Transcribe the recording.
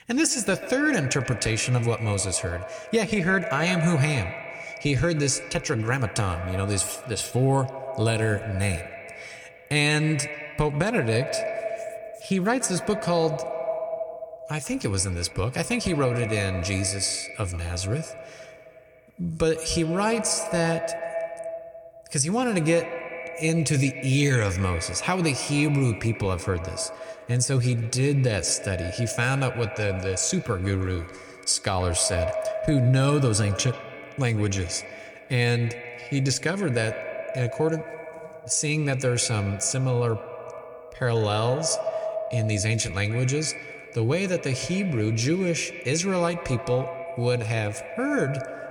and this is the third interpretation of what moses heard yeah he heard i am who am he heard this tetragrammaton you know this, this four letter name and pope benedict he writes this book called I think it was in this book. I think he wrote it in Jesus of Nazareth. But he writes that because he wanted to get into the ear of Moses. How would the Hebrew people have heard this? And so he did that study. He found out what the, the super guru scholars said who know those ancient languages. And he discovered that, in accordance seeing that there are some similar parallels in these ancient languages. The way that the Hebrew, Jewish, Israelite people would have heard